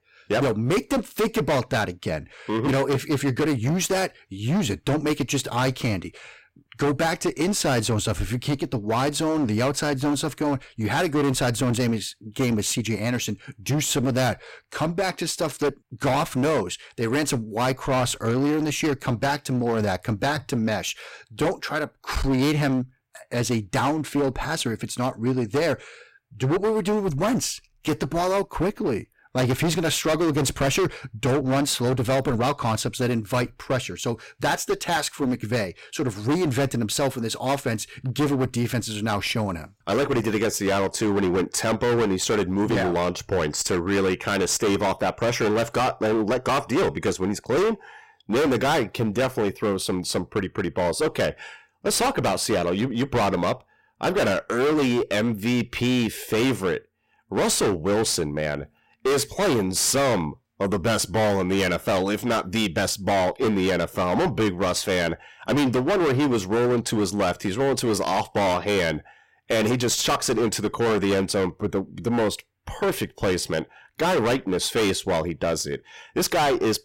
Yep. You know, make them think about that again. Mm-hmm. You know, if if you're gonna use that, use it. Don't make it just eye candy. Go back to inside zone stuff. If you can't get the wide zone, the outside zone stuff going, you had a good inside zone game with CJ Anderson. Do some of that. Come back to stuff that Goff knows. They ran some Y cross earlier in this year. Come back to more of that. Come back to Mesh. Don't try to create him as a downfield passer if it's not really there. Do what we were doing with Wentz get the ball out quickly like if he's going to struggle against pressure, don't run slow development route concepts that invite pressure. so that's the task for mcveigh, sort of reinventing himself in this offense, given what defenses are now showing him. i like what he did against seattle too when he went tempo and he started moving yeah. the launch points to really kind of stave off that pressure and let goff, and let goff deal. because when he's clean, then the guy can definitely throw some some pretty, pretty balls. okay. let's talk about seattle. You you brought him up. i've got an early mvp favorite. russell wilson, man. Is playing some of the best ball in the NFL, if not the best ball in the NFL. I'm a big Russ fan. I mean, the one where he was rolling to his left, he's rolling to his off ball hand, and he just chucks it into the corner of the end zone with the, the most perfect placement. Guy right in his face while he does it. This guy is